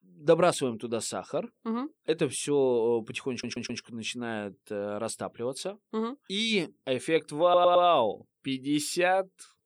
Добрасываем туда сахар, угу. это все потихонечку начинает растапливаться угу. и эффект вау 50